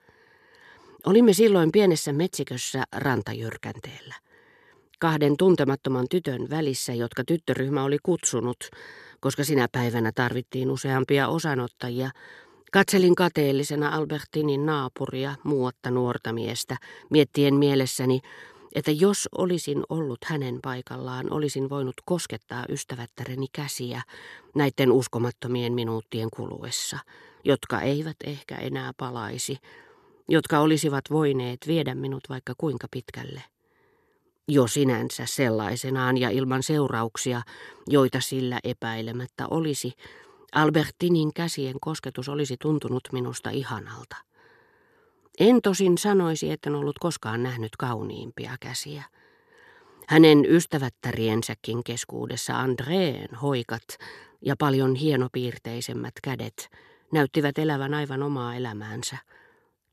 Olimme silloin pienessä metsikössä rantajyrkänteellä. Kahden tuntemattoman tytön välissä, jotka tyttöryhmä oli kutsunut, koska sinä päivänä tarvittiin useampia osanottajia, katselin kateellisena Albertinin naapuria, muotta nuorta miestä, miettien mielessäni, että jos olisin ollut hänen paikallaan, olisin voinut koskettaa ystävättäreni käsiä näiden uskomattomien minuuttien kuluessa, jotka eivät ehkä enää palaisi, jotka olisivat voineet viedä minut vaikka kuinka pitkälle. Jo sinänsä sellaisenaan ja ilman seurauksia, joita sillä epäilemättä olisi, Albertinin käsien kosketus olisi tuntunut minusta ihanalta. En tosin sanoisi, että on ollut koskaan nähnyt kauniimpia käsiä. Hänen ystävättäriensäkin keskuudessa Andreen hoikat ja paljon hienopiirteisemmät kädet näyttivät elävän aivan omaa elämäänsä.